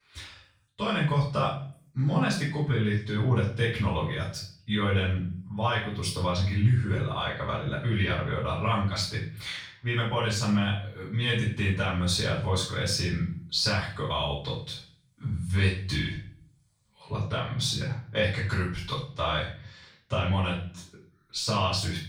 Toinen kohta, Monesti kupliin liittyy uudet teknologiat, joiden vaikutusta varsinkin lyhyellä aikavälillä yliarvioidaan rankasti. Viime podissa me mietittiin tämmöisiä, että voisiko esim. sähköautot, vety olla tämmöisiä. Ehkä krypto tai, tai monet